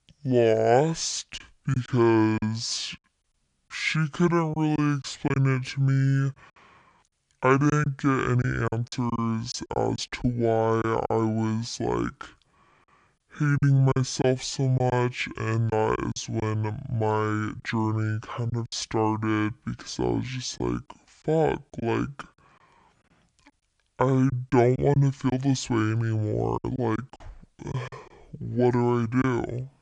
lost because she couldn't really explain it to me. I didn't get any answers as to why I was like hating myself so much, and that is when my journey kind of started because I was just like, fuck, like, I don't want to feel this way anymore. Like, what do I do?